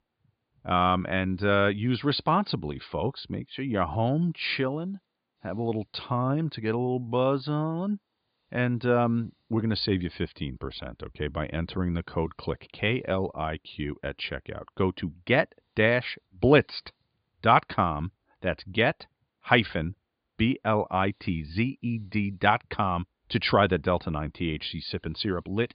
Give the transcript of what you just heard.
um, and uh, use responsibly, folks. Make sure you're home chilling, have a little time to get a little buzz on, and um, we're gonna save you 15%. Okay, by entering the code, click K L I Q at checkout. Go to get-blitzed.com. That's get blitze to try the Delta 9 THC Sip and Syrup Lit